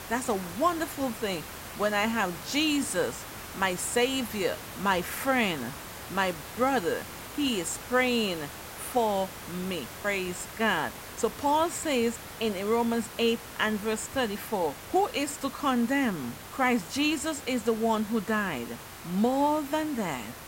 That's a wonderful thing when I have Jesus, my savior, my friend. My brother, he is praying for me. Praise God. So Paul says in Romans 8 and verse 34, who is to condemn? Christ Jesus is the one who died. More than that,